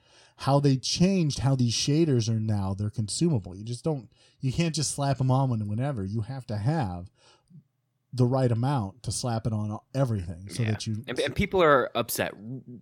How they changed how these shaders are now—they're consumable. You just don't. You can't just slap them on whenever. You have to have the right amount to slap it on everything so yeah. that you and people are upset